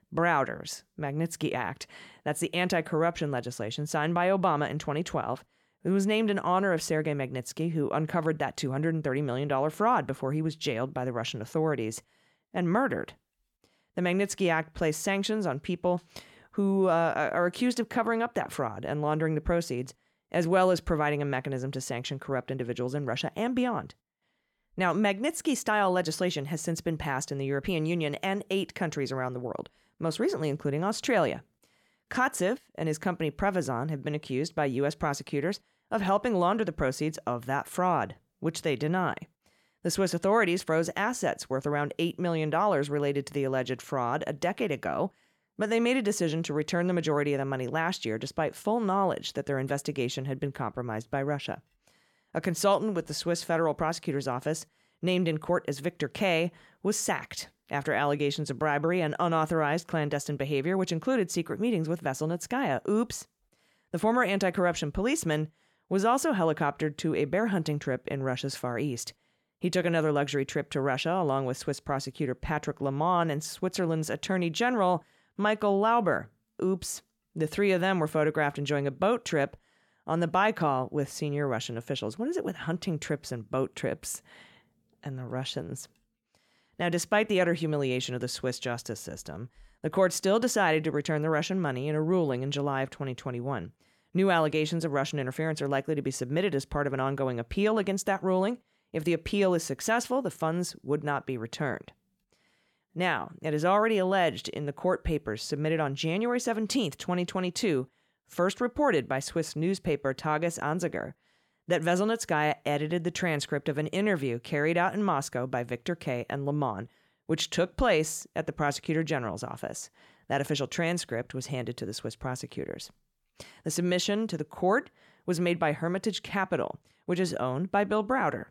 Browder's Magnitsky Act. That's the anti corruption legislation signed by Obama in 2012, It was named in honor of Sergei Magnitsky, who uncovered that $230 million fraud before he was jailed by the Russian authorities and murdered. The Magnitsky Act placed sanctions on people who uh, are accused of covering up that fraud and laundering the proceeds, as well as providing a mechanism to sanction corrupt individuals in Russia and beyond. Now, Magnitsky style legislation has since been passed in the European Union and eight countries around the world. Most recently, including Australia. Kotzev and his company Previzon have been accused by U.S. prosecutors of helping launder the proceeds of that fraud, which they deny. The Swiss authorities froze assets worth around $8 million related to the alleged fraud a decade ago, but they made a decision to return the majority of the money last year despite full knowledge that their investigation had been compromised by Russia. A consultant with the Swiss Federal Prosecutor's Office, named in court as Victor K., was sacked. After allegations of bribery and unauthorized clandestine behavior, which included secret meetings with Veselnitskaya. Oops. The former anti corruption policeman was also helicoptered to a bear hunting trip in Russia's Far East. He took another luxury trip to Russia along with Swiss prosecutor Patrick Lamont and Switzerland's attorney general Michael Lauber. Oops. The three of them were photographed enjoying a boat trip on the Baikal with senior Russian officials. What is it with hunting trips and boat trips? And the Russians. Now, despite the utter humiliation of the Swiss justice system, the court still decided to return the Russian money in a ruling in July of 2021. New allegations of Russian interference are likely to be submitted as part of an ongoing appeal against that ruling. If the appeal is successful, the funds would not be returned. Now, it is already alleged in the court papers submitted on January 17, 2022, first reported by Swiss newspaper Tagess Anziger. That Veselnitskaya edited the transcript of an interview carried out in Moscow by Victor K and Lamont, which took place at the Prosecutor General's office. That official transcript was handed to the Swiss prosecutors. The submission to the court was made by Hermitage Capital, which is owned by Bill Browder.